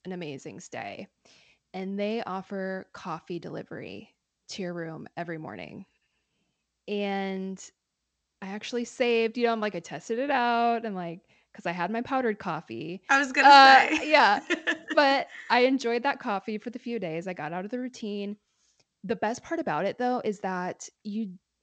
an amazing stay. And they offer coffee delivery to your room every morning. And I actually saved, you know, I'm like I tested it out and like because I had my powdered coffee. I was gonna Uh, say. Yeah. But I enjoyed that coffee for the few days. I got out of the routine. The best part about it, though, is that you